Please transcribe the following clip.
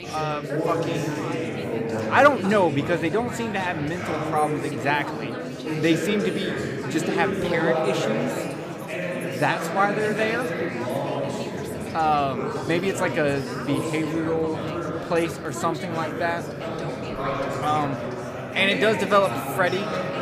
uh fucking i don't know because they don't seem to have mental problems exactly they seem to be just to have parent issues that's why they're there um maybe it's like a behavioral place or something like that um and it does develop freddy